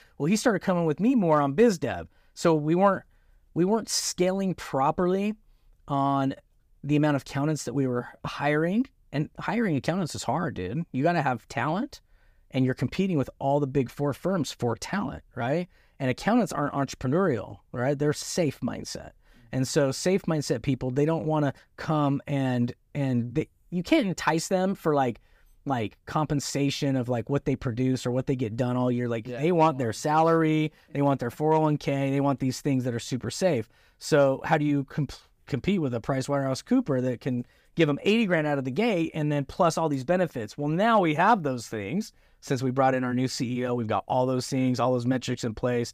Well, he started coming with me more on biz dev, so we weren't we weren't scaling properly on the amount of accountants that we were hiring. And hiring accountants is hard, dude. You got to have talent, and you're competing with all the big four firms for talent, right? And accountants aren't entrepreneurial, right? They're safe mindset, and so safe mindset people they don't want to come and and they. You can't entice them for like, like compensation of like what they produce or what they get done all year. Like they want their salary, they want their 401k, they want these things that are super safe. So how do you compete with a Price Waterhouse Cooper that can give them eighty grand out of the gate and then plus all these benefits? Well, now we have those things since we brought in our new CEO. We've got all those things, all those metrics in place.